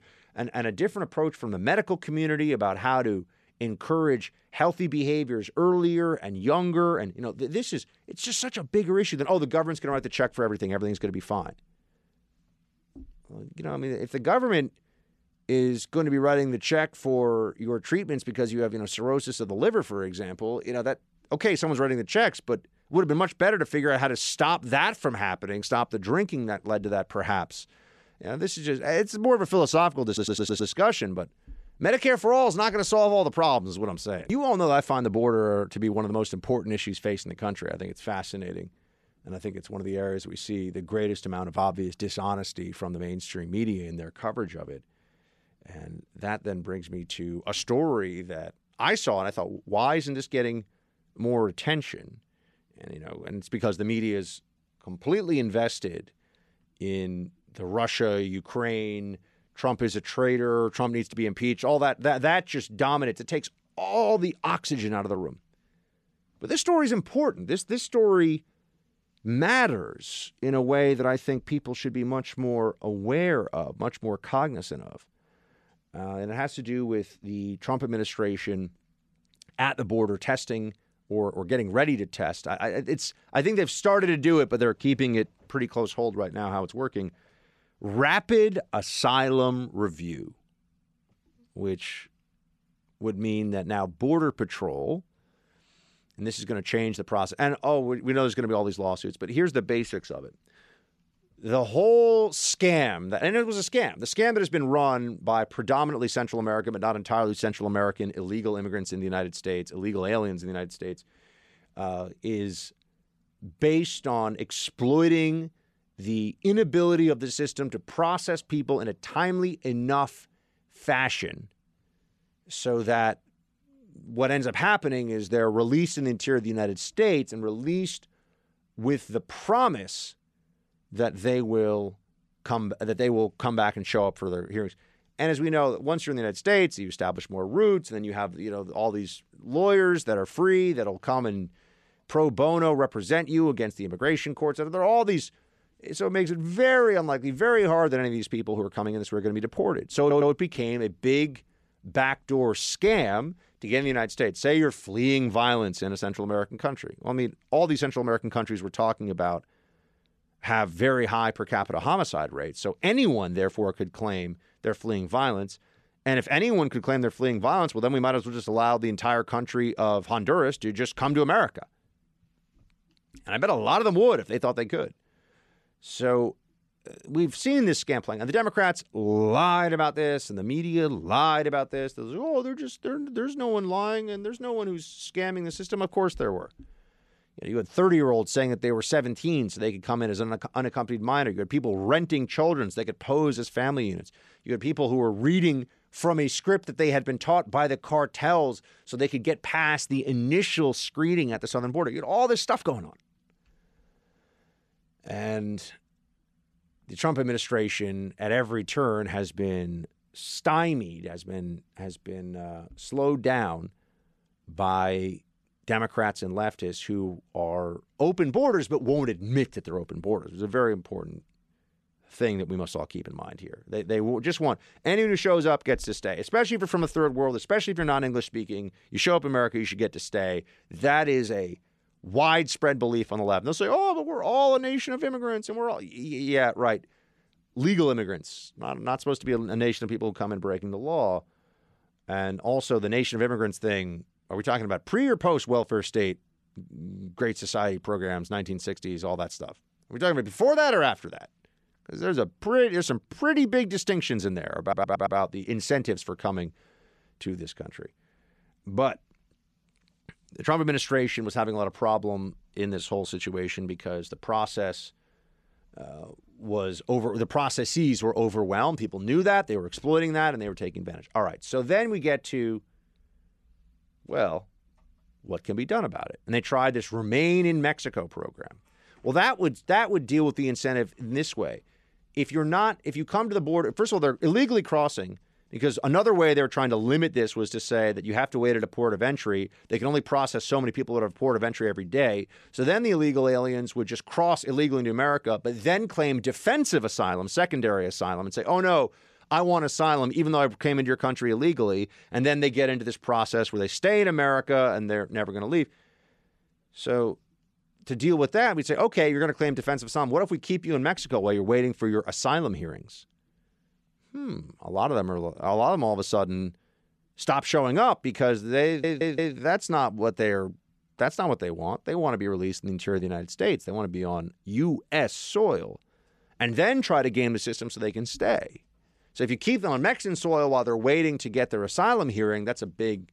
And and a different approach from the medical community about how to encourage healthy behaviors earlier and younger. And, you know, this is, it's just such a bigger issue than, oh, the government's gonna write the check for everything, everything's gonna be fine. You know, I mean, if the government is gonna be writing the check for your treatments because you have, you know, cirrhosis of the liver, for example, you know, that, okay, someone's writing the checks, but it would have been much better to figure out how to stop that from happening, stop the drinking that led to that, perhaps. You know, this is just, it's more of a philosophical discussion, but Medicare for All is not going to solve all the problems, is what I'm saying. You all know that I find the border to be one of the most important issues facing the country. I think it's fascinating. And I think it's one of the areas we see the greatest amount of obvious dishonesty from the mainstream media in their coverage of it. And that then brings me to a story that I saw and I thought, why isn't this getting more attention? And, you know, and it's because the media is completely invested in. The Russia, Ukraine, Trump is a traitor. Trump needs to be impeached. All that that that just dominates. It takes all the oxygen out of the room. But this story is important. This this story matters in a way that I think people should be much more aware of, much more cognizant of. Uh, and it has to do with the Trump administration at the border testing or or getting ready to test. I, it's I think they've started to do it, but they're keeping it pretty close hold right now. How it's working. Rapid asylum review, which would mean that now Border Patrol, and this is going to change the process. And oh, we know there's going to be all these lawsuits, but here's the basics of it: the whole scam that, and it was a scam. The scam that has been run by predominantly Central American, but not entirely Central American, illegal immigrants in the United States, illegal aliens in the United States, uh, is based on exploiting. The inability of the system to process people in a timely enough fashion, so that what ends up happening is they're released in the interior of the United States and released with the promise that they will come, that they will come back and show up for their hearings. And as we know, once you're in the United States, you establish more roots, and then you have you know all these lawyers that are free that'll come and pro bono represent you against the immigration courts. there are all these. So, it makes it very unlikely, very hard that any of these people who are coming in this way are going to be deported. So, it became a big backdoor scam to get in the United States. Say you're fleeing violence in a Central American country. Well, I mean, all these Central American countries we're talking about have very high per capita homicide rates. So, anyone, therefore, could claim they're fleeing violence. And if anyone could claim they're fleeing violence, well, then we might as well just allow the entire country of Honduras to just come to America. And I bet a lot of them would if they thought they could. So uh, we've seen this scam playing, and the Democrats lied about this, and the media lied about this. They was, oh, they're just there, there's no one lying, and there's no one who's scamming the system. Of course there were. you, know, you had 30-year-olds saying that they were 17 so they could come in as an unac- unaccompanied minor. You had people renting children so they could pose as family units. You had people who were reading from a script that they had been taught by the cartels so they could get past the initial screening at the southern border. You had all this stuff going on. And the Trump administration at every turn has been stymied, has been has been uh, slowed down by Democrats and leftists who are open borders but won't admit that they're open borders. It's a very important thing that we must all keep in mind here. They they will just want anyone who shows up gets to stay, especially if you're from a third world, especially if you're not English speaking. You show up in America, you should get to stay. That is a widespread belief on the left they'll say oh but we're all a nation of immigrants and we're all yeah right legal immigrants i not, not supposed to be a nation of people who come in breaking the law and also the nation of immigrants thing are we talking about pre or post welfare state great society programs 1960s all that stuff are we talking about before that or after that because there's a pretty there's some pretty big distinctions in there about the incentives for coming to this country but the trump administration was having a lot of problem in this whole situation, because the process uh, was over, the processes were overwhelmed. People knew that they were exploiting that, and they were taking advantage. All right, so then we get to, well, what can be done about it? And they tried this remain in Mexico program. Well, that would that would deal with the incentive in this way. If you're not, if you come to the border, first of all, they're illegally crossing. Because another way they were trying to limit this was to say that you have to wait at a port of entry. They can only process so many people at a port of entry every day. So then the illegal aliens would just cross illegally into America, but then claim defensive asylum, secondary asylum, and say, oh no, I want asylum even though I came into your country illegally. And then they get into this process where they stay in America and they're never going to leave. So to deal with that, we'd say, okay, you're going to claim defensive asylum. What if we keep you in Mexico while you're waiting for your asylum hearings? Hmm, a lot of them are a lot of them all of a sudden stop showing up because they that's not what they're that's not what they want. They want to be released in the interior of the United States. They want to be on US soil and then try to game the system so they can stay. So if you keep them on Mexican soil while they're waiting to get their asylum hearing, that's a big